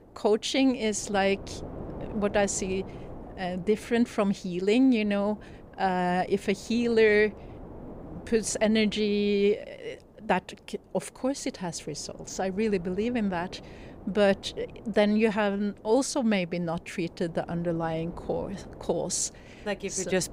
coaching is like what I see uh, different from healing, you know, uh, if a healer, Puts energy that, of course, it has results. I really believe in that. But then you have also maybe not treated the underlying cause. cause. Like if so, you just